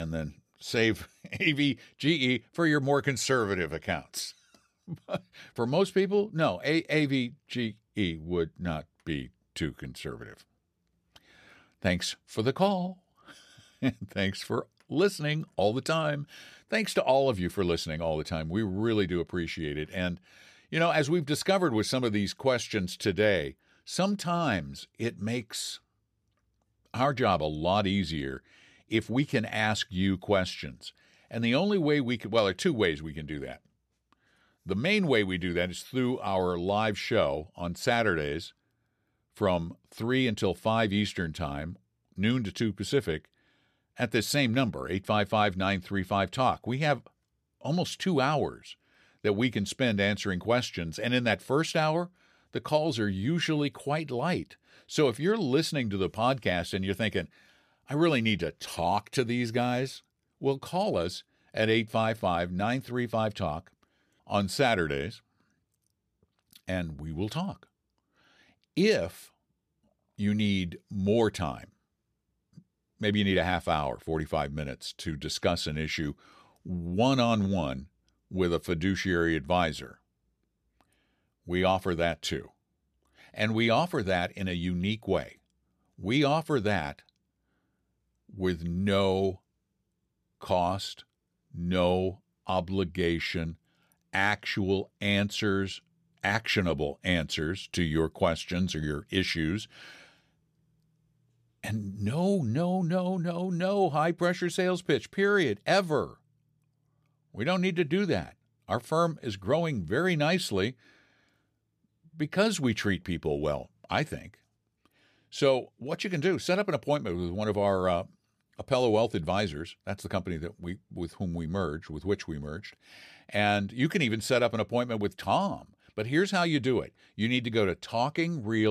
then save AVGE for your more conservative accounts. but for most people, no, AVGE would not be. Too conservative. Thanks for the call, and thanks for listening all the time. Thanks to all of you for listening all the time. We really do appreciate it. And you know, as we've discovered with some of these questions today, sometimes it makes our job a lot easier if we can ask you questions. And the only way we could—well, there are two ways we can do that. The main way we do that is through our live show on Saturdays from 3 until 5 Eastern Time, noon to 2 Pacific, at this same number, 855-935-TALK. We have almost two hours that we can spend answering questions. And in that first hour, the calls are usually quite light. So if you're listening to the podcast and you're thinking, I really need to talk to these guys, well, call us at 855-935-TALK on Saturdays, and we will talk. If you need more time, maybe you need a half hour, 45 minutes to discuss an issue one on one with a fiduciary advisor, we offer that too. And we offer that in a unique way. We offer that with no cost, no obligation, actual answers. Actionable answers to your questions or your issues. And no, no, no, no, no high pressure sales pitch, period, ever. We don't need to do that. Our firm is growing very nicely because we treat people well, I think. So, what you can do, set up an appointment with one of our uh, Appello Wealth advisors. That's the company that we with whom we merged, with which we merged. And you can even set up an appointment with Tom. But here's how you do it. You need to go to